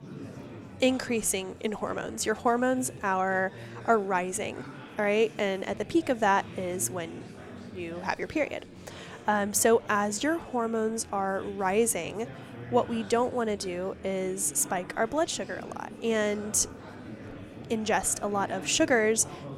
increasing in hormones your hormones are are rising all right and at the peak of that is when you have your period um, so as your hormones are rising what we don't want to do is spike our blood sugar a lot and Ingest a lot of sugars